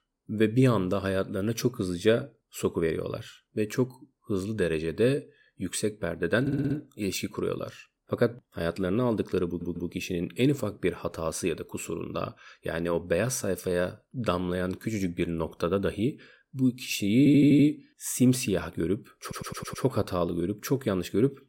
Ve bir anda hayatlarına çok hızlıca soku veriyorlar. Ve çok hızlı derecede yüksek perdeden ilişki kuruyorlar. Fakat hayatlarını aldıkları bu kişinin en ufak bir hatası ya da kusurunda yani o beyaz sayfaya damlayan küçücük bir noktada dahi bu kişiyi simsiyah görüp, çok hatalı görüp, çok yanlış görüp